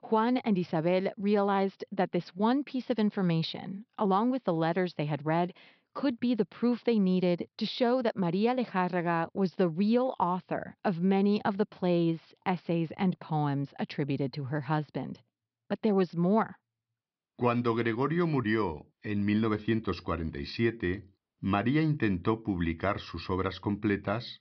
Juan and Isabel realized that this one piece of information, along with the letters they had read, could be the proof they needed to show that María Lejarraga was the real author of many of the plays, essays and poems attributed to her husband but there was more cuando gregorio murió en 1947 maría intentó publicar sus obras completas